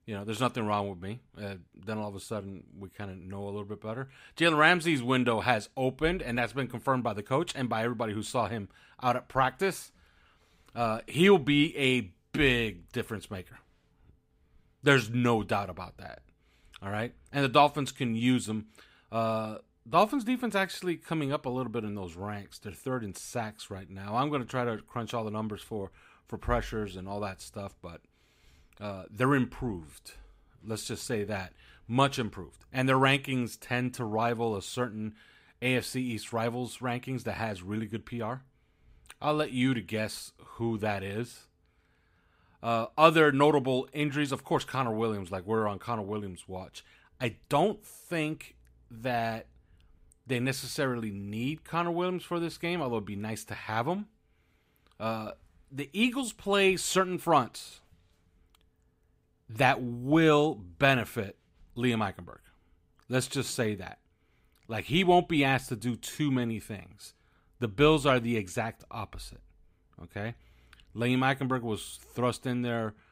you know, there's nothing wrong with me. Uh, then all of a sudden, we kind of know a little bit better. Jalen Ramsey's window has opened, and that's been confirmed by the coach and by everybody who saw him out at practice. Uh, he'll be a big difference maker. There's no doubt about that. All right, and the Dolphins can use him. Uh, Dolphins defense actually coming up a little bit in those ranks. They're third in sacks right now. I'm going to try to crunch all the numbers for, for pressures and all that stuff, but. Uh, they're improved let's just say that much improved and their rankings tend to rival a certain afc east rivals rankings that has really good pr i'll let you to guess who that is uh, other notable injuries of course connor williams like we're on connor williams watch i don't think that they necessarily need connor williams for this game although it'd be nice to have him uh, the eagles play certain fronts that will benefit Liam Eikenberg. Let's just say that. Like, he won't be asked to do too many things. The Bills are the exact opposite. Okay? Liam Eikenberg was thrust in there